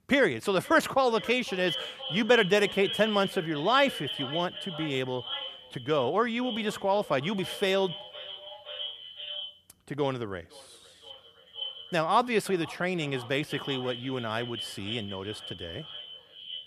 period so the first qualification is you better dedicate 10 months of your life if you want to be able To go, or you will be disqualified. You'll be failed to go into the race. Now, obviously, the training is basically what you and I would see and notice today,